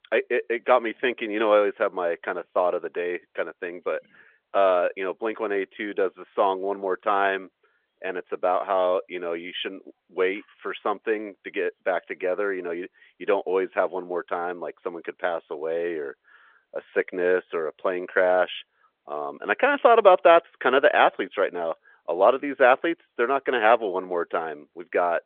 I, it, it got me thinking. You know, I always have my kind of thought of the day kind of thing, but uh, you know, Blink One Eighty Two does the song one more time. And it's about how you know you shouldn't wait for something to get back together. You know, you, you don't always have one more time. Like someone could pass away or a sickness or a plane crash. Um, and I kind of thought about that's Kind of the athletes right now. A lot of these athletes, they're not going to have a one more time. We've got